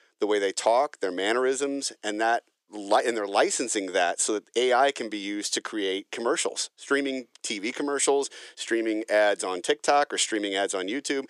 the way they talk, their mannerisms, and that. Li- and they're licensing that so that ai can be used to create commercials streaming tv commercials streaming ads on tiktok or streaming ads on youtube